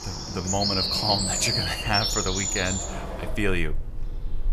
the, the moment of calm that you're going to have for the weekend, I feel you.